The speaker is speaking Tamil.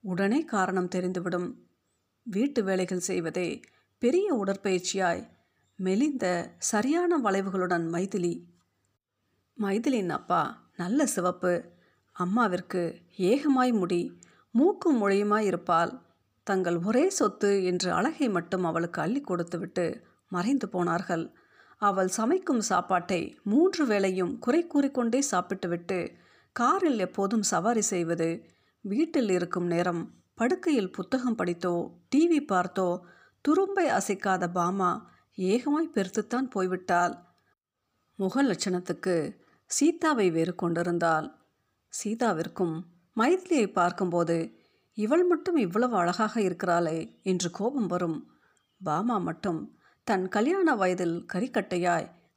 உடனே காரணம் தெரிந்துவிடும் வீட்டு வேலைகள் செய்வதே பெரிய உடற்பயிற்சியாய் மெலிந்த சரியான வளைவுகளுடன் மைதிலி மைதிலின் அப்பா நல்ல சிவப்பு அம்மாவிற்கு ஏகமாய் முடி மூக்கும் மொழியுமாய் இருப்பால் தங்கள் ஒரே சொத்து என்று அழகை மட்டும் அவளுக்கு அள்ளி கொடுத்துவிட்டு மறைந்து போனார்கள் அவள் சமைக்கும் சாப்பாட்டை மூன்று வேளையும் குறை கூறிக்கொண்டே சாப்பிட்டுவிட்டு காரில் எப்போதும் சவாரி செய்வது வீட்டில் இருக்கும் நேரம் படுக்கையில் புத்தகம் படித்தோ டிவி பார்த்தோ துரும்பை அசைக்காத பாமா ஏகமாய் பெருத்துத்தான் போய்விட்டாள் முக லட்சணத்துக்கு சீதாவை வேறு கொண்டிருந்தாள் சீதாவிற்கும் மைதிலியை பார்க்கும்போது இவள் மட்டும் இவ்வளவு அழகாக இருக்கிறாளே என்று கோபம் வரும் பாமா மட்டும் தன் கல்யாண வயதில்